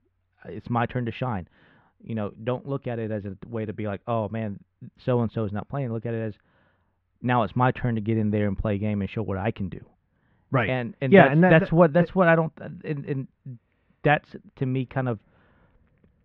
it's my turn to shine. You know, don't look at it as a way to be like, oh man, so and so is not playing. Look at it as now it's my turn to get in there and play a game and show what I can do. Right. And and yeah, that's, and that, that's, that, what, that's th- what I don't, and, and that's to me kind of,